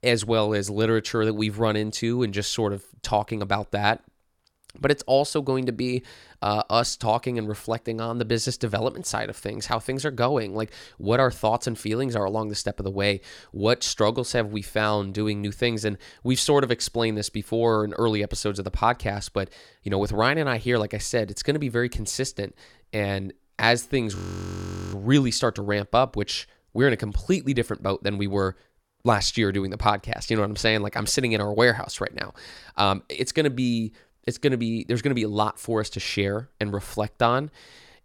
as well as literature that we've run into and just sort of talking about that but it's also going to be uh, us talking and reflecting on the business development side of things how things are going like what our thoughts and feelings are along the step of the way what struggles have we found doing new things and we've sort of explained this before in early episodes of the podcast but you know with ryan and i here like i said it's going to be very consistent and as things really start to ramp up which we're in a completely different boat than we were last year doing the podcast you know what i'm saying like i'm sitting in our warehouse right now um, it's going to be it's going to be there's going to be a lot for us to share and reflect on